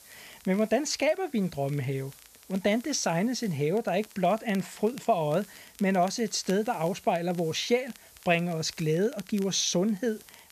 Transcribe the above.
Men hvordan skaber vi en drømmehave? Hvordan designes en have, der ikke blot er en fryd for øjet, men også et sted, der afspejler vores sjæl, bringer os glæde og giver os sundhed